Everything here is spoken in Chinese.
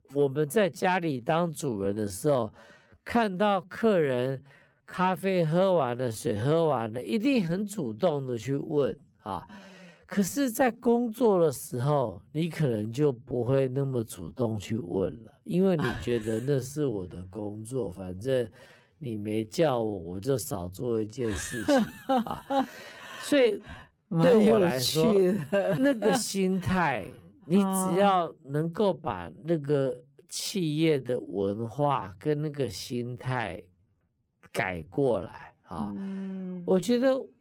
我们在家里当主人的时候，看到客人咖啡喝完了，水喝完了，一定很主动的去问啊。可是，在工作的时候，你可能就不会那么主动去问了，因为你觉得那是我的工作，反正你没叫我，我就少做一件事情啊。所以对我来说，那个心态，你只要能够把那个企业的文化跟那个心态。改过来啊、哦嗯！我觉得